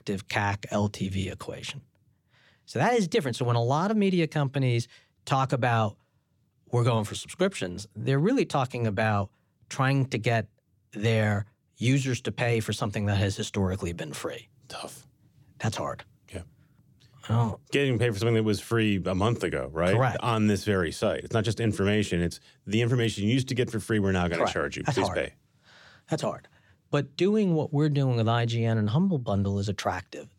CAC LTV equation. So that is different. So when a lot of media companies talk about we're going for subscriptions, they're really talking about trying to get their users to pay for something that has historically been free. Tough. That's hard. Oh. getting paid for something that was free a month ago right Correct. on this very site it's not just information it's the information you used to get for free we're now going to charge you that's please hard. pay that's hard but doing what we're doing with ign and humble bundle is attractive